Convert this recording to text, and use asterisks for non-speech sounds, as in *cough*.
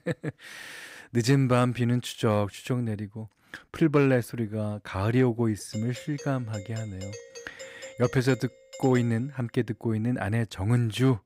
*laughs* 늦은 밤 비는 추적추적 추적 내리고, 풀벌레 소리가 가을이 오고 있음을 실감하게 하네요. 옆에서 듣고 있는, 함께 듣고 있는 아내 정은주,